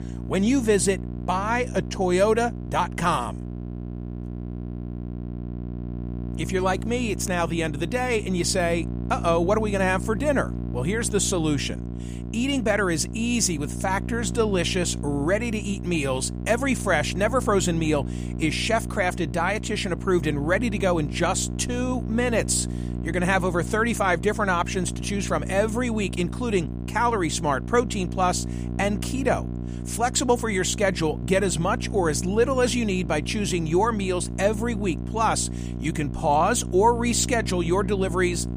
when you visit buyatoyota.com. If you're like me, it's now the end of the day and you say, uh oh, what are we going to have for dinner? Well, here's the solution. Eating better is easy with factors, delicious, ready to eat meals. Every fresh, never frozen meal is chef crafted, dietitian approved, and ready to go in just two minutes. You're going to have over 35 different options to choose from every week, including Calorie Smart, Protein Plus, and Keto. Flexible for your schedule, get as much or as little as you need by choosing your meals every week. Plus, you can pause or reschedule your deliveries